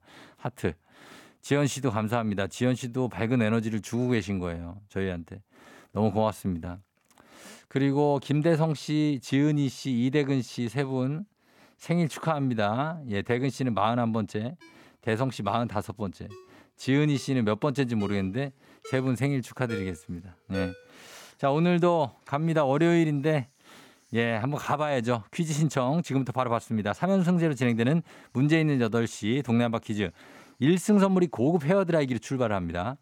하트 지연 씨도 감사합니다 지연 씨도 밝은 에너지를 주고 계신 거예요 저희한테 너무 고맙습니다. 그리고 김대성 씨 지은이 씨 이대근 씨세분 생일 축하합니다. 예 대근 씨는 마흔 한 번째 대성 씨 마흔 다섯 번째 지은이 씨는 몇 번째인지 모르겠는데 세분 생일 축하드리겠습니다. 네자 예. 오늘도 갑니다. 월요일인데 예 한번 가봐야죠. 퀴즈 신청 지금부터 바로 받습니다. 3연승제로 진행되는 문제 있는 8시 동네안 퀴즈 1승 선물이 고급 헤어드라이기로 출발합니다.